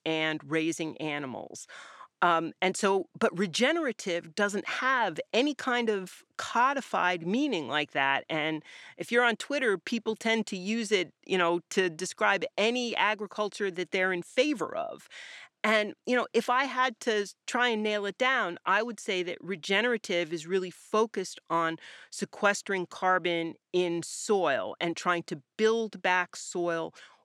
and raising animals. Um, and so but regenerative doesn't have any kind of codified meaning like that. And if you're on Twitter, people tend to use it, you know, to describe any agriculture that they're in favor of. And you know, if I had to try and nail it down, I would say that regenerative is really focused on sequestering carbon in soil and trying to build back soil.